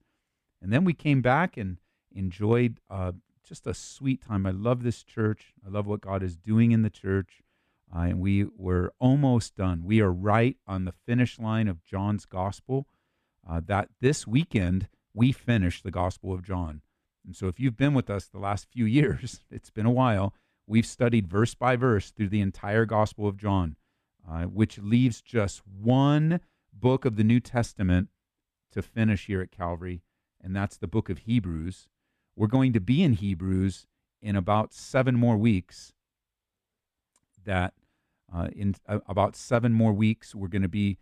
and then we came back and enjoyed uh, just a sweet time i love this church i love what god is doing in the church uh, and we were almost done we are right on the finish line of john's gospel uh, that this weekend, we finish the Gospel of John. And so, if you've been with us the last few years, it's been a while. We've studied verse by verse through the entire Gospel of John, uh, which leaves just one book of the New Testament to finish here at Calvary, and that's the book of Hebrews. We're going to be in Hebrews in about seven more weeks. That uh, in about seven more weeks, we're going to be.